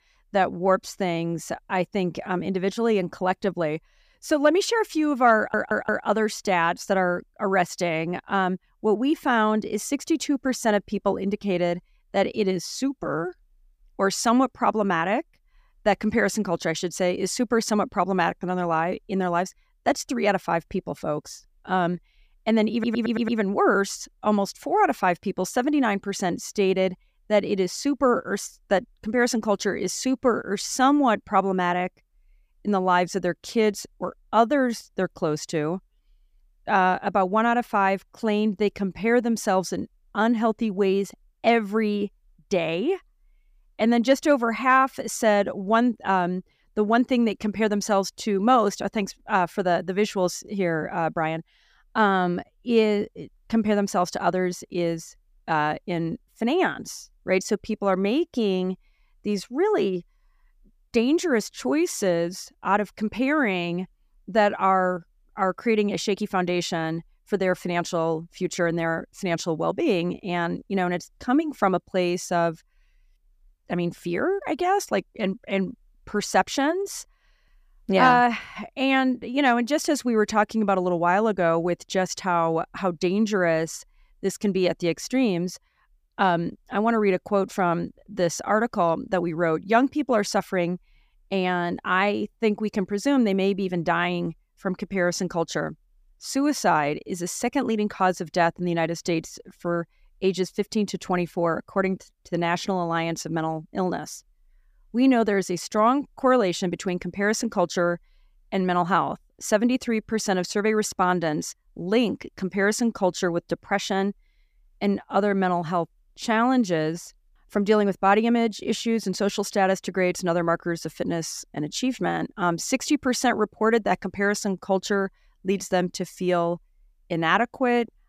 that warps things i think um individually and collectively so let me share a few of our other stats that are arresting um, what we found is 62% of people indicated that it is super or somewhat problematic that comparison culture i should say is super or somewhat problematic in their, li- in their lives that's three out of five people folks um, and then even worse almost four out of five people 79% stated that it is super or s- that comparison culture is super or somewhat problematic in the lives of their kids or others they're close to, uh, about one out of five claimed they compare themselves in unhealthy ways every day, and then just over half said one um, the one thing they compare themselves to most. Uh, thanks uh, for the the visuals here, uh, Brian. Um, is, is compare themselves to others is uh, in finance, right? So people are making these really dangerous choices out of comparing that are are creating a shaky foundation for their financial future and their financial well-being. And you know, and it's coming from a place of, I mean fear, I guess, like and and perceptions. yeah, uh, and you know, and just as we were talking about a little while ago with just how how dangerous this can be at the extremes, um, i want to read a quote from this article that we wrote. young people are suffering and i think we can presume they may be even dying from comparison culture. suicide is the second leading cause of death in the united states for ages 15 to 24, according to the national alliance of mental illness. we know there is a strong correlation between comparison culture and mental health. 73% of survey respondents link comparison culture with depression and other mental health challenges from dealing with body image issues and social status to grades and other markers of fitness and achievement um, 60% reported that comparison culture leads them to feel inadequate